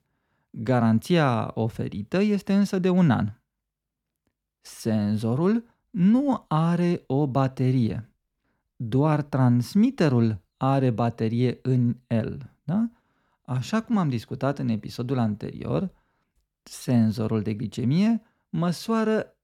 Garanția oferită este însă de un an. Senzorul nu are o baterie. Doar transmiterul are baterie în el. Da? Așa cum am discutat în episodul anterior, senzorul de glicemie Măsoară